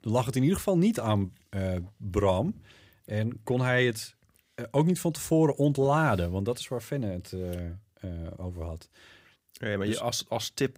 Lag het in ieder geval niet aan uh, Bram en kon hij het ook niet van tevoren ontladen? Want dat is waar Fenna het uh, uh, over had. Maar als als tip